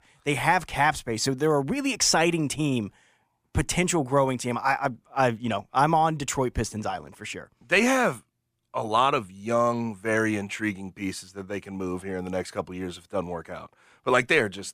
they have cap space, so they're a really exciting team, potential growing team. I I, I you know I'm on Detroit Pistons Island for sure. They have. A lot of young, very intriguing pieces that they can move here in the next couple of years if it doesn't work out. But like they are just